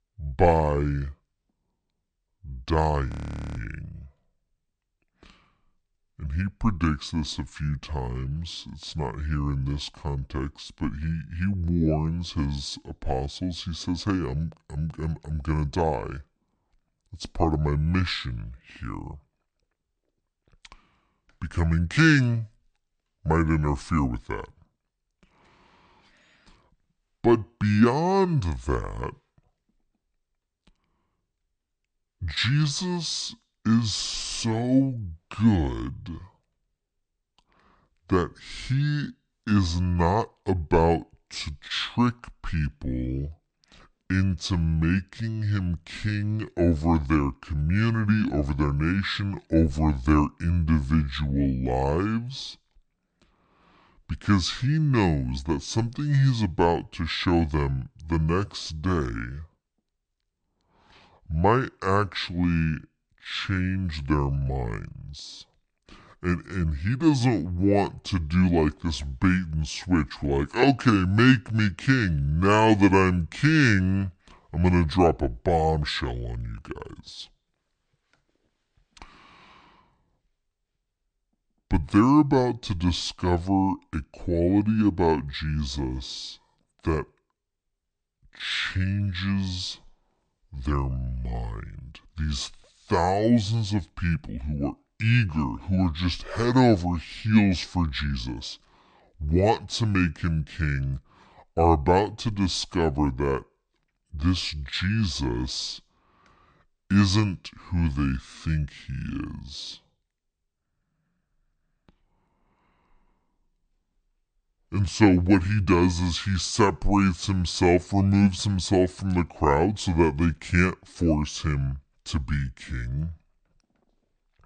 by dying. And he predicts this a few times. It's not here in this context, but he, he warns his apostles. He says, Hey, I'm, I'm going I'm to die. That's part of my mission here. Becoming king might interfere with that. But beyond that, Jesus is so good that he is not about to trick people into making him king over their community, over their nation, over their individual lives, because he knows that something he's about to show them the next day might actually change their minds and and he doesn't want to do like this bait and switch we're like okay make me king now that i'm king i'm going to drop a bombshell on you guys but they're about to discover a quality about jesus that changes their mind these thousands of people who are eager who are just head over heels for jesus want to make him king are about to discover that this jesus isn't who they think he is and so, what he does is he separates himself, removes himself from the crowd so that they can't force him to be king.